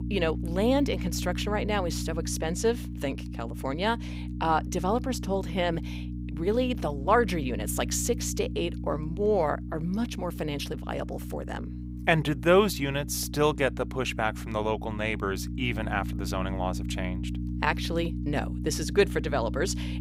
you know, land and construction right now is so expensive. Think California. Uh, developers told him, Really, the larger units, like six to eight or more, are much more financially viable for them. And do those units still get the pushback from the local neighbors even after the zoning laws have changed? Actually, no. This is good for developers.